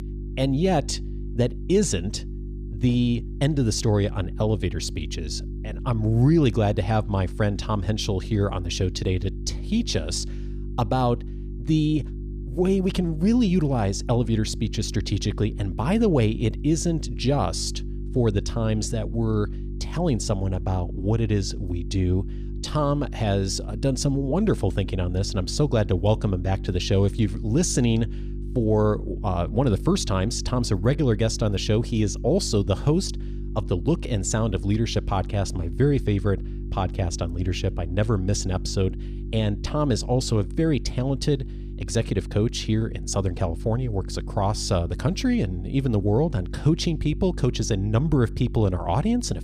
and yet that isn't the end of the story on elevator speeches and I'm really glad to have my friend Tom Henschel here on the show today to teach us about the way we can really utilize elevator speeches strategically. And by the way, it isn't just for the times that we're telling someone about what it is we do. Tom has done some wonderful thinking on this, and I'm so glad to welcome him back to the show. If you're listening for one of the first times, Tom's a regular guest on the show. He is also the host. Of the Look and Sound of Leadership podcast, my very favorite podcast on leadership. I never miss an episode. And Tom is also a very talented executive coach here in Southern California, works across uh, the country and even the world on coaching people, coaches a number of people in our audience and a